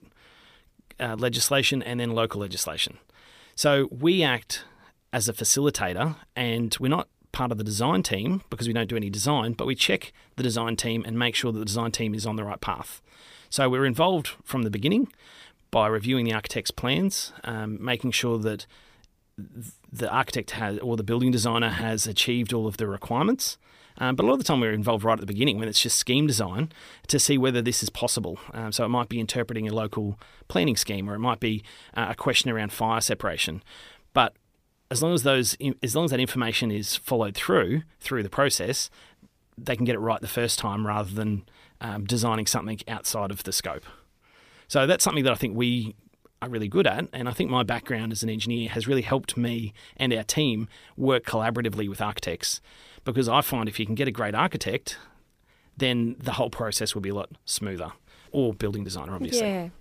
uh, legislation and then local legislation. So, we act as a facilitator and we're not part of the design team because we don't do any design, but we check the design team and make sure that the design team is on the right path. So we we're involved from the beginning by reviewing the architect's plans, um, making sure that the architect has or the building designer has achieved all of the requirements. Um, but a lot of the time, we we're involved right at the beginning when it's just scheme design to see whether this is possible. Um, so it might be interpreting a local planning scheme, or it might be a question around fire separation. But as long as those, as long as that information is followed through through the process, they can get it right the first time rather than. Um, designing something outside of the scope, so that's something that I think we are really good at, and I think my background as an engineer has really helped me and our team work collaboratively with architects, because I find if you can get a great architect, then the whole process will be a lot smoother. Or building designer, obviously. Yeah.